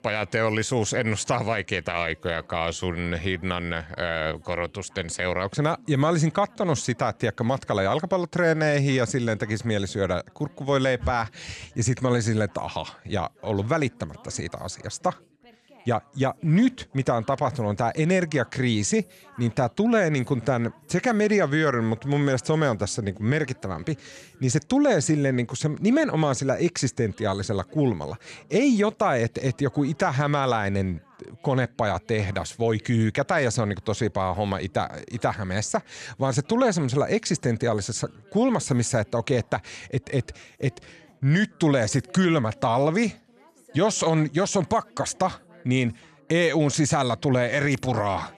ennustaa vaikeita aikoja kaasun hinnan korotusten seurauksena ja mä olisin katsonut sitä, että matkalla ei alkapallo ja silleen tekisi mieli syödä kurkkuvoileipää ja sit mä olin silleen, taha ja ollut välittämättä siitä asiasta. Ja, ja, nyt, mitä on tapahtunut, on tämä energiakriisi, niin tämä tulee niin kuin tämän, sekä mediavyöryn, mutta mun mielestä some on tässä niin kuin merkittävämpi, niin se tulee sille, niin kuin se, nimenomaan sillä eksistentiaalisella kulmalla. Ei jotain, että, että joku itähämäläinen konepaja tehdas voi kyykätä ja se on niin kuin tosi paha homma Itä, vaan se tulee semmoisella eksistentiaalisessa kulmassa, missä että okei, okay, että et, et, et, nyt tulee sitten kylmä talvi, jos on, jos on pakkasta, niin EUn sisällä tulee eri puraa